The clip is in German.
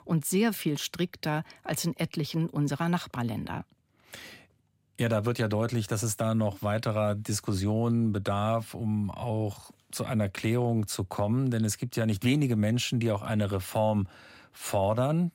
und sehr viel strikter als in etlichen unserer Nachbarländer. Ja, da wird ja deutlich, dass es da noch weiterer Diskussion bedarf, um auch zu einer Klärung zu kommen. Denn es gibt ja nicht wenige Menschen, die auch eine Reform, fordern,